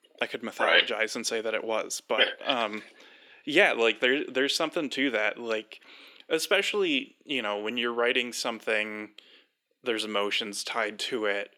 I could mythologize and say that it was, but um, yeah, like there there's something to that, like especially you know when you're writing something, there's emotions tied to it,